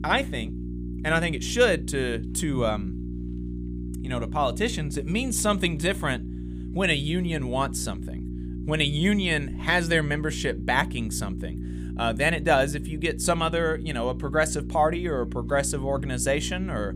i think and i think it should to to um you know to politicians it means something different when a union wants something when a union has their membership backing something uh, than it does if you get some other you know a progressive party or a progressive organization or